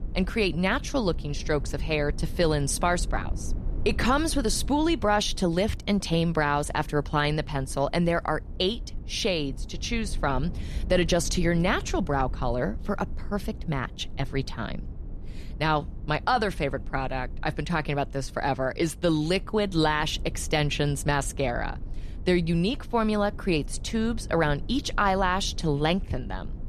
and create natural looking strokes of hair to fill in sparse brows. It comes with a spoolie brush to lift and tame brows after applying the pencil. And there are eight shades to choose from that adjust to your natural brow color for a perfect match every time. Now, my other favorite product, I've been talking about this forever, is the Liquid Lash Extensions Mascara. Their unique formula creates tubes around each eyelash to lengthen them.